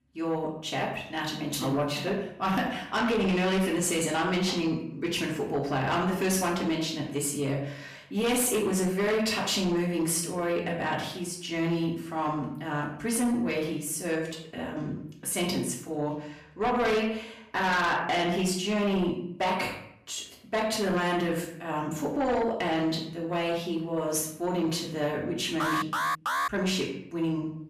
your chap, now to mention. I watched it. well, I'm getting in early for the season. I'm mentioning Richmond football player. I'm the first one to mention it this year. Yes, it was a very touching, moving story about his journey from uh, prison where he served a um, sentence for robbery. Uh, and his journey back, t- back to the land of um, football, and the way he was brought into the Richmond Premiership winning